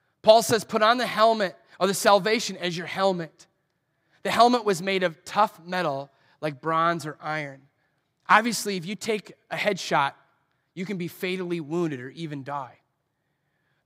Paul says, put on the helmet of the salvation as your helmet. The helmet was made of tough metal like bronze or iron. Obviously, if you take a headshot, you can be fatally wounded or even die.